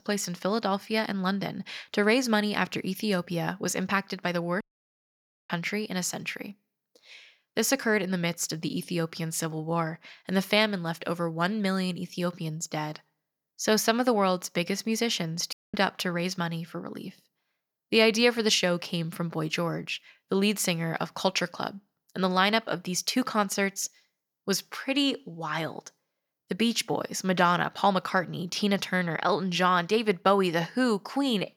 place in Philadelphia and London to raise money after Ethiopia was impacted by the worst country in a century. This occurred in the midst of the Ethiopian Civil War, and the famine left over 1 million Ethiopians dead. So, some of the world's biggest musicians teamed up to raise money for relief. The idea for the show came from Boy George, the lead singer of Culture Club, and the lineup of these two concerts was pretty wild. The Beach Boys, Madonna, Paul McCartney, Tina Turner, Elton John, David Bowie, The Who, Queen,